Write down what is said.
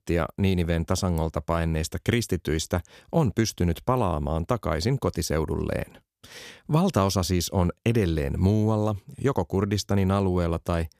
Niiniven tasangolta paineista kristityistä on pystynyt palaamaan takaisin kotiseudulleen. Valtaosa siis on edelleen muualla, joko Kurdistanin alueella tai